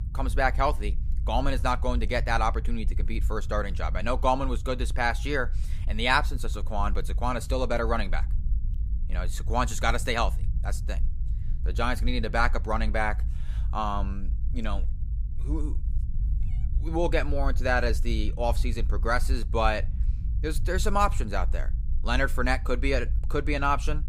comes back healthy, Gallman is not going to get that opportunity to compete for a starting job. I know Gallman was good this past year in the absence of Saquon, but Saquon is still a better running back. You know, Saquon's just got to stay healthy. That's the thing. The Giants are going to need a backup running back. Um, you know, who we will get more into that as the offseason progresses, but there's, there's some options out there. Leonard Fournette could be a, could be an option